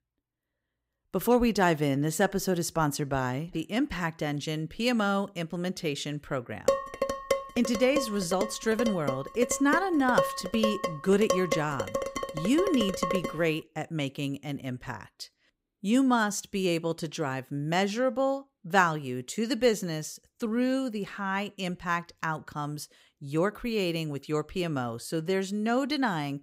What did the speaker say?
Before we dive in, this episode is sponsored by the Impact Engine PMO Implementation Program. In today's results driven world, it's not enough to be good at your job. You need to be great at making an impact. You must be able to drive measurable value to the business through the high impact outcomes you're creating with your PMO. So there's no denying